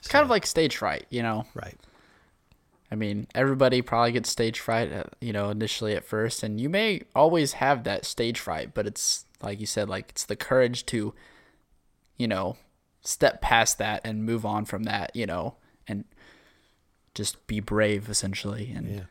so, kind of like stage fright, you know. Right. I mean, everybody probably gets stage fright, uh, you know, initially at first, and you may always have that stage fright, but it's like you said like it's the courage to you know step past that and move on from that you know and just be brave essentially and yeah.